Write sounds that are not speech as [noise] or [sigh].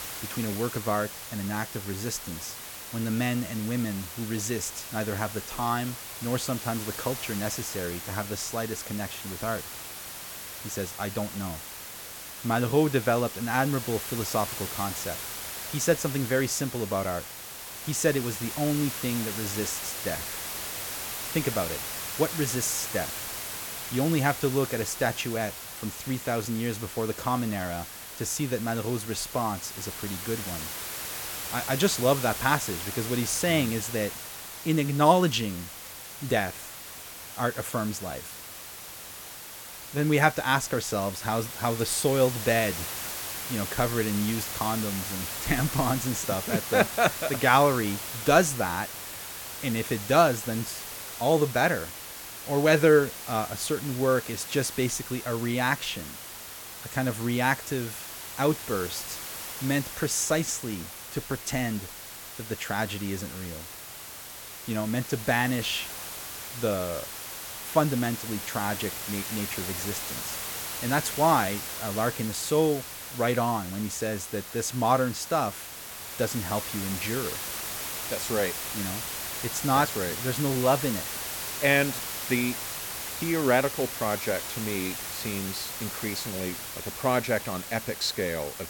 between a work of art and an act of resistance when the men and women who resist neither have the time nor sometimes the culture necessary to have the slightest connection with art? He says, I don't know. Malraux developed an admirable philosophical concept. He said something very simple about art. He said it was the only thing that resists death. Think about it. What resists death? You only have to look at a statuette from 3,000 years before the Common Era to see that Malraux's response is a pretty good one. I, I just love that passage because what he's saying is that in acknowledging death, art affirms life then we have to ask ourselves how's how the soiled bed you know covered in used condoms and tampons and stuff at the [laughs] the gallery does that and if it does then all the better or whether uh, a certain work is just basically a reaction a kind of reactive outburst meant precisely to pretend that the tragedy isn't real you know meant to banish the Fundamentally tragic na- nature of existence. And that's why uh, Larkin is so right on when he says that this modern stuff doesn't help you endure. That's right. You know, it's not, right. there's no love in it. And the theoretical project to me seems increasingly like a project on epic scale